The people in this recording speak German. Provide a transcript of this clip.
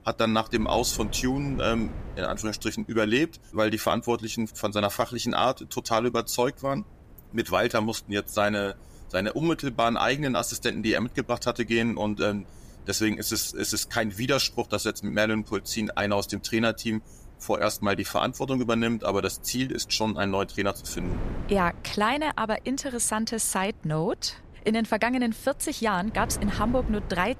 hat dann nach dem Aus von Tune ähm, in Anführungsstrichen überlebt, weil die Verantwortlichen von seiner fachlichen Art total überzeugt waren. Mit Walter mussten jetzt seine, seine unmittelbaren eigenen Assistenten, die er mitgebracht hatte, gehen und ähm, deswegen ist es, ist es kein Widerspruch, dass jetzt mit Merlin Pulzin einer aus dem Trainerteam vorerst mal die Verantwortung übernimmt, aber das Ziel ist schon, einen neuen Trainer zu finden. Ja, kleine, aber interessante Side-Note. In den vergangenen 40 Jahren gab es in Hamburg nur drei